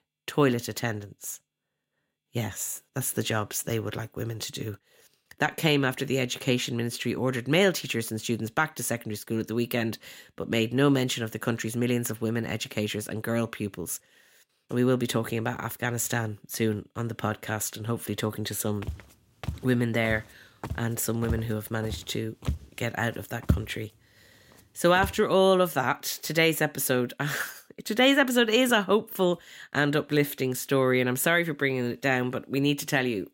Toilet attendance. Yes, that's the jobs they would like women to do. That came after the education ministry ordered male teachers and students back to secondary school at the weekend, but made no mention of the country's millions of women educators and girl pupils. And we will be talking about Afghanistan soon on the podcast and hopefully talking to some women there and some women who have managed to get out of that country. So after all of that, today's episode, today's episode is a hopeful and uplifting story. And I'm sorry for bringing it down, but we need to tell you